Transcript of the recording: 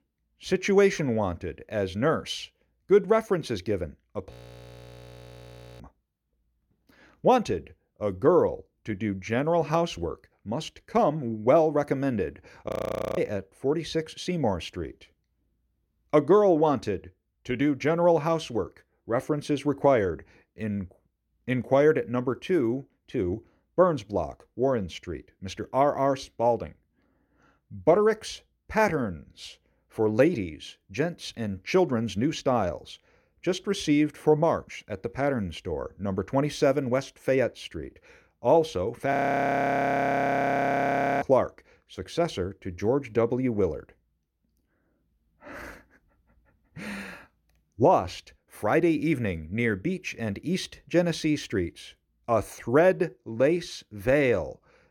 situation wanted as nurse, good references given, apply home. Wanted a girl to do general housework must come well recommended. Apply at 46 Seymour Street. A girl wanted to do general housework. References required. Inquired at number 2 2 Burns Block, Warren Street. Mr. R. R. Spalding. Butterick's Patterns for Ladies, Gents, and Children's New Styles. Just received for March at the Pattern Store, Number 27 West Fayette Street. Also, fashion Clark, successor to George W. Willard. Lost Friday evening near Beach and East Genesee Streets. A thread lace veil.